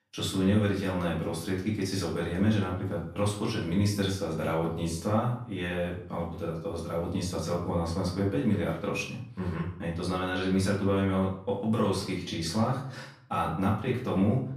čo sú neuveriteľné prostriedky, keď si zoberieme, že napríklad rozpočet ministerstva zdravotníctva je, alebo teda toho zdravotníctva celkovo na Slovensku je 5 miliard ročne. Mm-hmm. Hej, to znamená, že my sa tu bavíme o, o obrovských číslach a napriek tomu